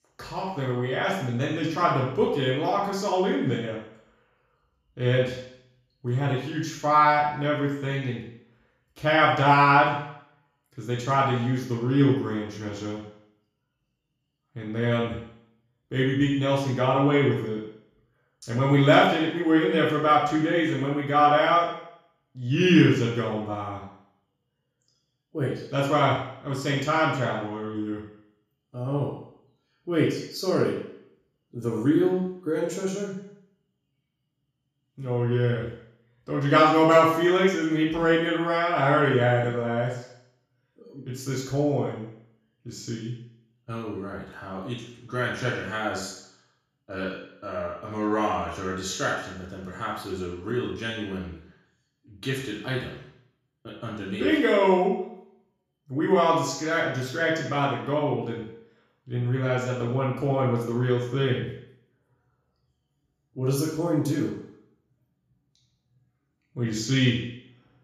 caught them and we asked them, and then they tried to book it and lock us all in there and we had a huge fight and everything, and calv died because they tried to use the real grand treasure and Then Baby Big Nelson got away with it, and when we left it, we were in there for about two days, and when we got out, years had gone by. Wait, that's why I was saying time travel earlier. Oh, wait, sorry. The real grand treasure. Oh yeah, don't you guys know about Felix? Isn't he parading it around? I heard he had it last. It's this coin, you see. Oh right. How each grand treasure has a a, a mirage or a distraction, but then perhaps there's a real, genuine, gifted item underneath. Bingo. We were all dis- distracted by the gold and we didn't realize that the one coin was the real thing. What does the coin do? Well, you see,